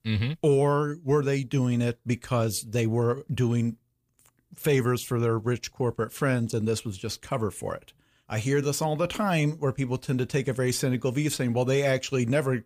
Mm-hmm. Or were they doing it because they were doing favors for their rich corporate friends and this was just cover for it? I hear this all the time where people tend to take a very cynical view saying, well, they actually never